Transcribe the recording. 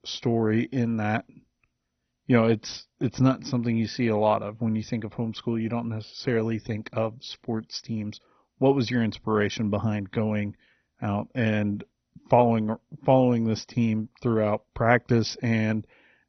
story in that. You know, it's it's not something you see a lot of when you think of homeschool. You don't necessarily think of sports teams. What was your inspiration behind going out and following following this team throughout practice and